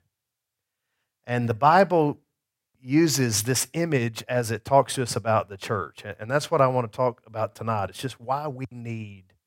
And the Bible uses this image as it talks to us about the church. And that's what I want to talk about tonight. It's just why we need